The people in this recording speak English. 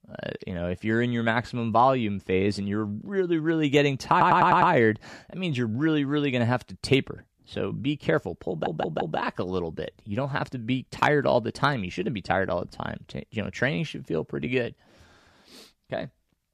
Uh, you know, if you're in your maximum volume phase and you're really, really getting tired, that means you're really, really going to have to taper. So be careful. Pull back a little bit. You don't have to be tired all the time. You shouldn't be tired all the time. Ta- you know, training should feel pretty good. Okay.